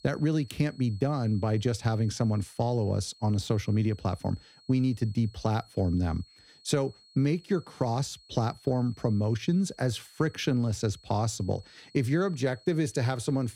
that really can't be done by just having someone follow us on a social media platform. We need to de platform them. So make your cross platform promotions as frictionless as possible. If your objective is to have someone